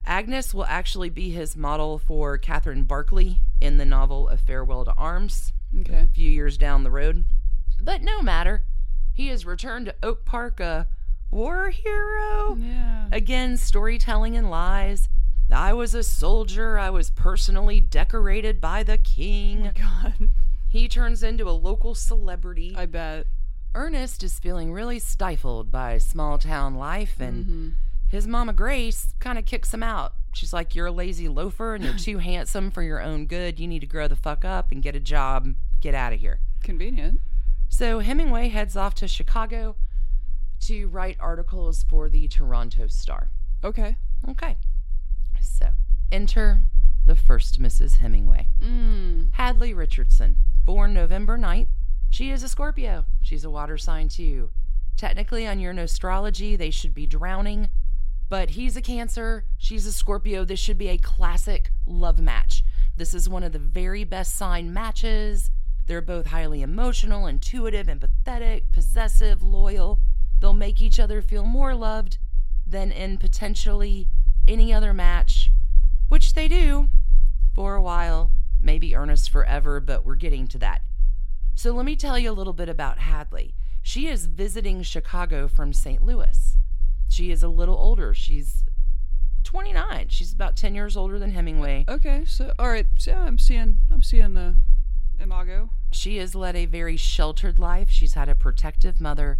Agnes will actually be his model for Catherine Barkley in the novel of Farewell to Arms. Okay. A few years down the road, but no matter, he has returned to Oak Park a war hero. Yeah. Again, storytelling and lies. I was a soldier. I was personally decorated by the king. Oh my God. He turns into a local celebrity. I bet. Ernest is feeling really stifled by small town life, and mm-hmm. his mama Grace kind of kicks him out. She's like, "You're a lazy loafer and you're too handsome for your own good. You need to grow the fuck up and get a job. Get out of here." Convenient. So, Hemingway heads off to Chicago to write articles for the Toronto Star. Okay. Okay. So, enter the first Mrs. Hemingway. Mm. Hadley Richardson, born November 9th. She is a Scorpio. She's a water sign too. Technically on your astrology, they should be drowning but he's a cancer, she's a scorpio. This should be a classic love match. This is one of the very best sign matches. They're both highly emotional, intuitive, empathetic, possessive, loyal. They'll make each other feel more loved than in potentially any other match, which they do for a while, maybe earnest forever, but we're getting to that. So let me tell you a little bit about Hadley. She is visiting Chicago from St. Louis she is a little older she's twenty nine she's about ten years older than hemingway okay so all right so i'm seeing i'm seeing the imago. she has led a very sheltered life she's had a protective mother